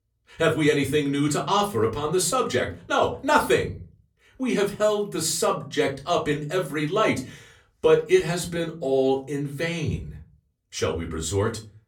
Have we anything new to offer upon the subject? No, nothing. We have held the subject up in every light, but it has been all in vain. Shall we resort?